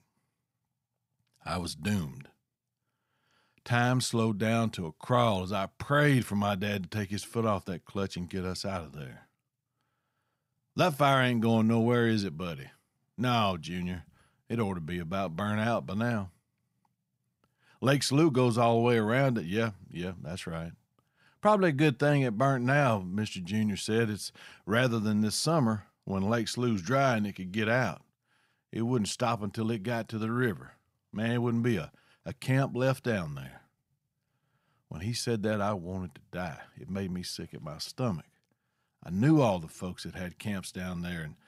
I was doomed time slowed down to a crawl as I prayed for my dad to take his foot off that clutch and get us out of there. That fire ain't going nowhere is it, buddy No, junior. It ought to be about burnt out by now. Lake Slough goes all the way around it. Yeah, yeah, that's right. Probably a good thing it burnt now, Mr. Junior said. It's rather than this summer when Lake Slough's dry and it could get out. It wouldn't stop until it got to the river. Man, it wouldn't be a, a camp left down there. When he said that, I wanted to die. It made me sick at my stomach. I knew all the folks that had camps down there, and